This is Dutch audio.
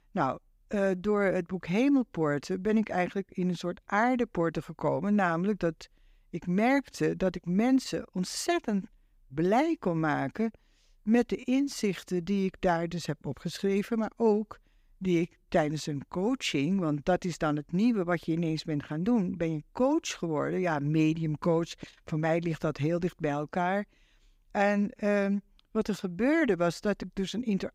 Nou uh, door het boek Hemelpoorten ben ik eigenlijk in een soort aardepoorten gekomen, namelijk dat ik merkte dat ik mensen ontzettend blij kon maken met de inzichten die ik daar dus heb opgeschreven, maar ook die ik tijdens een coaching, want dat is dan het nieuwe wat je ineens bent gaan doen, ben je coach geworden, ja mediumcoach. Voor mij ligt dat heel dicht bij elkaar. En uh, wat er gebeurde was dat ik dus een